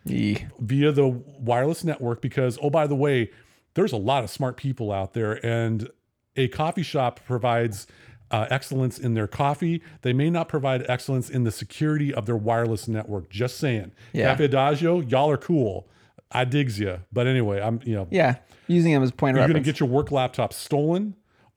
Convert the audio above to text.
Eek. via the wireless network? Because oh, by the way, there's a lot of smart people out there, and a coffee shop provides. Uh, excellence in their coffee. They may not provide excellence in the security of their wireless network. Just saying. Yeah. Cafe Adagio, y'all are cool. I digs ya. But anyway, I'm, you know. Yeah, using them as point you're of You're gonna get your work laptop stolen